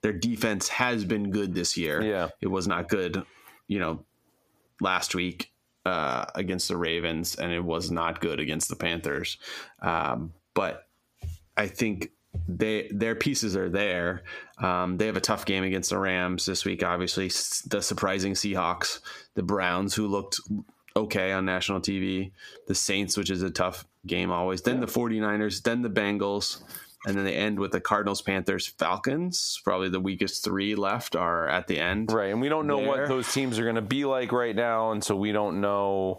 their defense has been good this year. Yeah. It was not good, you know, last week uh against the Ravens and it was not good against the Panthers. Um uh, but I think they their pieces are there um, they have a tough game against the rams this week obviously the surprising seahawks the browns who looked okay on national tv the saints which is a tough game always then yeah. the 49ers then the bengals and then they end with the cardinals panthers falcons probably the weakest three left are at the end right and we don't know there. what those teams are going to be like right now and so we don't know